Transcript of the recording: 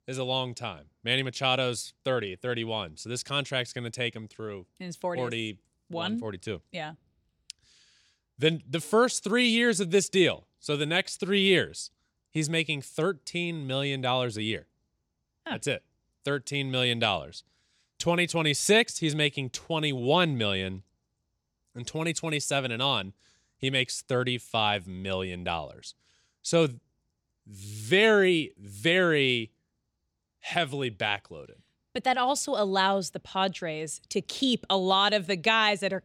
is a long time. Manny Machado's 30, 31. So this contract's going to take him through 41, 42. Yeah. Then the first three years of this deal, so the next three years, he's making $13 million a year. Oh. That's it, $13 million. 2026, he's making $21 million. In 2027 and on, he makes $35 million. So very, very heavily backloaded. But that also allows the Padres to keep a lot of the guys that